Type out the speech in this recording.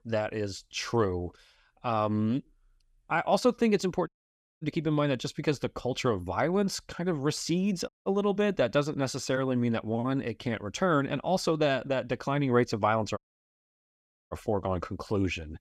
that is true. Um, I also think it's important to keep in mind that just because the culture of violence kind of recedes a little bit, that doesn't necessarily mean that one, it can't return, and also that that declining rates of violence are a foregone conclusion.